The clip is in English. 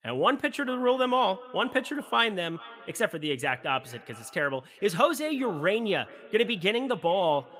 and one pitcher to rule them all, one pitcher to find them. Except for the exact opposite, because it's terrible. Is Jose Urania going to be getting the ball